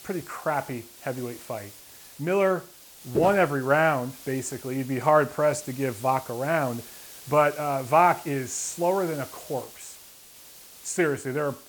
pretty crappy heavyweight fight. Miller won every round, basically. He'd be hard pressed to give Vok a round, but uh Vock is slower than a corpse. Seriously, there are